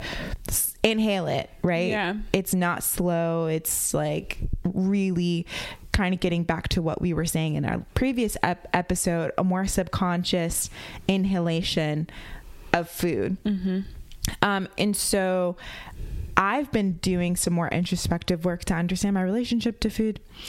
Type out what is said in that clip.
inhale it right yeah it's not slow it's like really kind of getting back to what we were saying in our previous ep- episode a more subconscious inhalation of food mm-hmm. um, and so i've been doing some more introspective work to understand my relationship to food